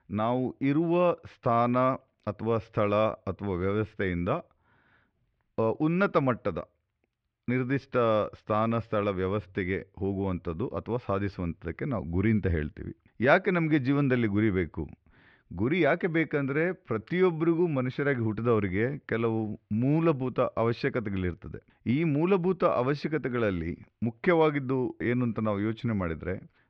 ನಾವು ಇರುವ ಸ್ಥಾನ ಅಥವಾ ಸ್ಥಳ ಅಥವಾ ವ್ಯವಸ್ಥೆಯಿಂದ ಉನ್ನತ ಮಟ್ಟದ ನಿರ್ದಿಷ್ಟ ಸ್ಥಾನ ಸ್ಥಳ ವ್ಯವಸ್ಥೆಗೆ ಹೋಗುವಂಥದ್ದು ಅಥವಾ ಸಾಧಿಸುವಂಥದಕ್ಕೆ ನಾವು ಗುರಿ ಅಂತ ಹೇಳ್ತೀವಿ ಯಾಕೆ ನಮಗೆ ಜೀವನದಲ್ಲಿ ಗುರಿ ಬೇಕು ಗುರಿ ಯಾಕೆ ಬೇಕಂದರೆ ಪ್ರತಿಯೊಬ್ಬರಿಗೂ ಮನುಷ್ಯರಾಗಿ ಹುಟ್ಟಿದವರಿಗೆ ಕೆಲವು ಮೂಲಭೂತ ಅವಶ್ಯಕತೆಗಳಿರ್ತದೆ ಈ ಮೂಲಭೂತ ಅವಶ್ಯಕತೆಗಳಲ್ಲಿ ಮುಖ್ಯವಾಗಿದ್ದು ಏನು ಅಂತ ನಾವು ಯೋಚನೆ ಮಾಡಿದರೆ